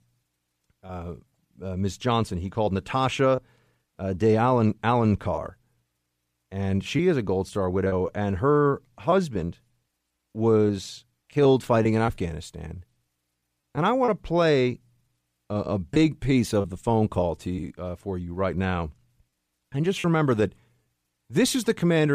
uh, uh, ms johnson he called natasha uh, day allen allen and she is a gold star widow and her husband was killed fighting in afghanistan and i want to play a, a big piece of the phone call to, uh, for you right now and just remember that this is the